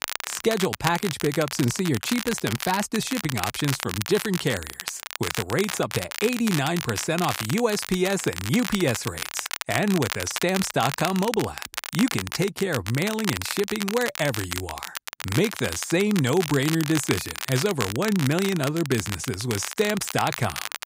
Schedule package pickups and see your cheapest and fastest shipping options from different carriers. With rates up to 89% off USPS and UPS rates. And with the Stamps.com mobile app, you can take care of mailing and shipping wherever you are. Make the same no brainer decision as over 1 million other businesses with Stamps.com.